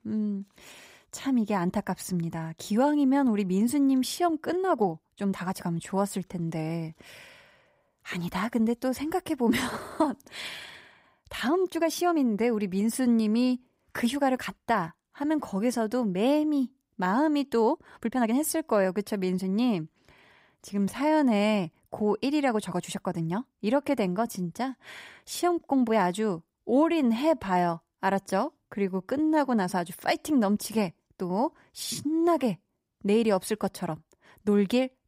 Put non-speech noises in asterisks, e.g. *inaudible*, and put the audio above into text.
참 이게 안타깝습니다. 기왕이면 우리 민수 님 시험 끝나고 좀다 같이 가면 좋았을 텐데. 아니다. 근데 또 생각해 보면 *laughs* 다음 주가 시험인데 우리 민수님이 그 휴가를 갔다 하면 거기서도 매미, 마음이 또 불편하긴 했을 거예요. 그쵸, 민수님? 지금 사연에 고1이라고 적어주셨거든요. 이렇게 된거 진짜 시험 공부에 아주 올인 해봐요. 알았죠? 그리고 끝나고 나서 아주 파이팅 넘치게 또 신나게 내일이 없을 것처럼 놀길